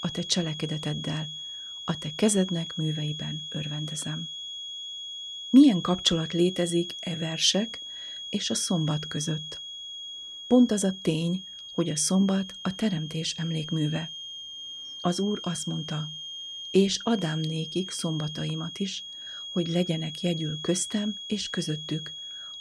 a te cselekedeteddel, a te kezednek műveiben örvendezem. Milyen kapcsolat létezik e versek és a szombat között? Pont az a tény, hogy a szombat a teremtés emlékműve. Az úr azt mondta, és adám nékik szombataimat is, hogy legyenek jegyül köztem és közöttük,